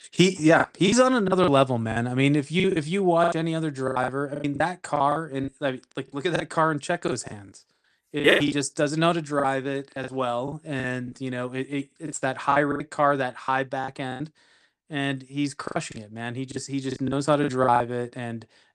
He yeah, he's on another level, man. I mean, if you if you watch any other driver, I mean, that car and like look at that car in Checo's hands. It, yeah, he just doesn't know how to drive it as well, and you know, it, it, it's that high rate car, that high back end. And he's crushing it, man. He just he just knows how to drive it, and